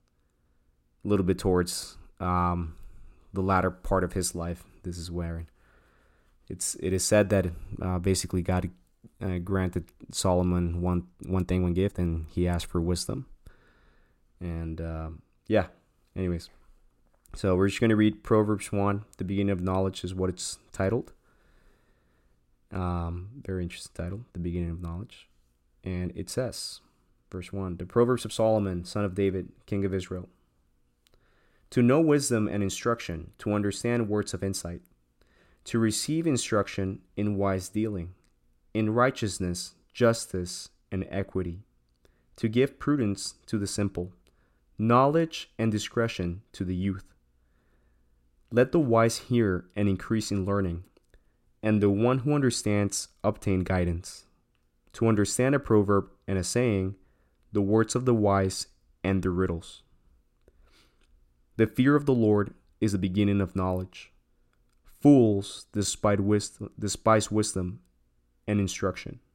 uh, little bit towards um, the latter part of his life. This is where it's it is said that uh, basically God granted Solomon one one thing, one gift, and he asked for wisdom. And uh, yeah. Anyways, so we're just going to read Proverbs 1. The Beginning of Knowledge is what it's titled. Um, very interesting title, The Beginning of Knowledge. And it says, verse 1 The Proverbs of Solomon, son of David, king of Israel. To know wisdom and instruction, to understand words of insight, to receive instruction in wise dealing, in righteousness, justice, and equity, to give prudence to the simple. Knowledge and discretion to the youth. Let the wise hear and increase in learning, and the one who understands obtain guidance. To understand a proverb and a saying, the words of the wise and the riddles. The fear of the Lord is the beginning of knowledge. Fools despise wisdom and instruction.